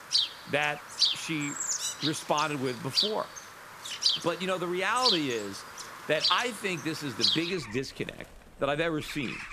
that she responded with before. But you know, the reality is that I think this is the biggest disconnect that I've ever seen.